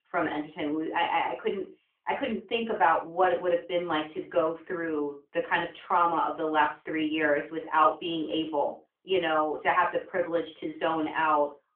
from entertainment. We, I, I, I couldn't, I couldn't think about what it would have been like to go through the kind of trauma of the last three years without being able, you know, to have the privilege to zone out